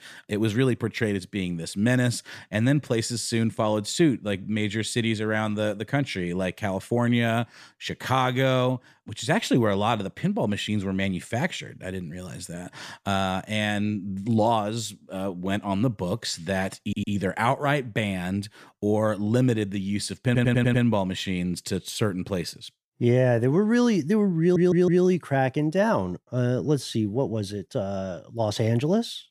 It was really portrayed as being this menace. And then places soon followed suit, like major cities around the, the country, like California, Chicago, which is actually where a lot of the pinball machines were manufactured. I didn't realize that. Uh, and laws uh, went on the books that either outright banned or limited the use of pinball machines to certain places. Yeah, they were really they were really cracking down. Uh, let's see, what was it? Uh, Los Angeles,